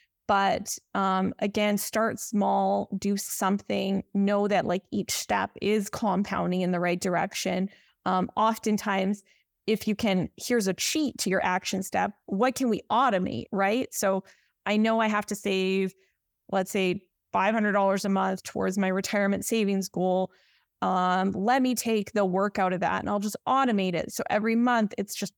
but um, again, start small, do something. Know that like each step is compounding in the right direction. Um, oftentimes, if you can, here's a cheat to your action step: what can we automate? Right. So, I know I have to save. Let's say. $500 a month towards my retirement savings goal um, let me take the work out of that and i'll just automate it so every month it's just